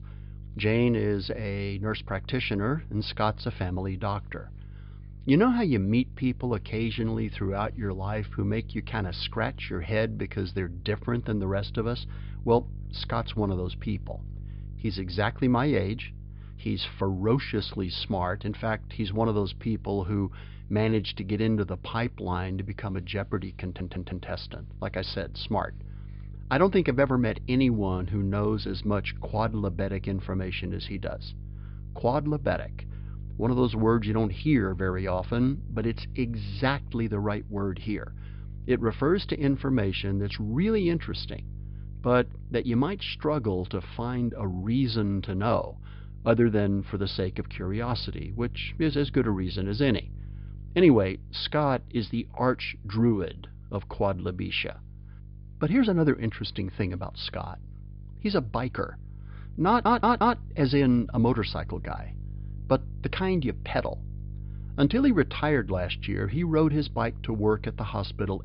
Jane is a nurse practitioner and Scott's a family doctor. You know how you meet people occasionally throughout your life who make you kind of scratch your head because they're different than the rest of us? Well, Scott's one of those people. He's exactly my age. He's ferociously smart. In fact, he's one of those people who managed to get into the pipeline to become a Jeopardy contestant. Like I said, smart. I don't think I've ever met anyone who knows as much quadlibetic information as he does. Quadlibetic, one of those words you don't hear very often, but it's exactly the right word here. It refers to information that's really interesting, but that you might struggle to find a reason to know. Other than for the sake of curiosity, which is as good a reason as any. Anyway, Scott is the arch druid of quadlabetia. But here's another interesting thing about Scott. He's a biker, not as in a motorcycle guy, but the kind you pedal. Until he retired last year, he rode his bike to work at the hospital